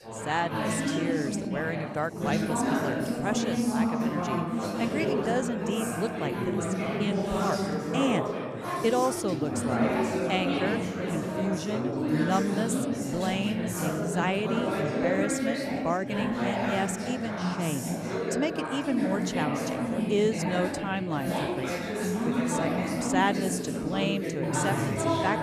sadness, tears, the wearing of dark, lifeless color, depression, lack of energy. And grieving does indeed look like this, in part. And it also looks like anger. Confusion, numbness, blame, anxiety, embarrassment, bargaining, and yes, even shame. To make it even more challenging, there is no timeline for grieving. We can cycle from sadness to blame to acceptance and back